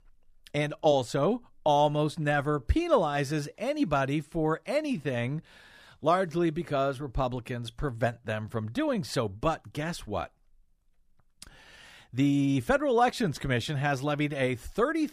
And also, Almost never penalizes anybody for anything, largely because Republicans prevent them from doing so. But guess what? The Federal Elections Commission has levied a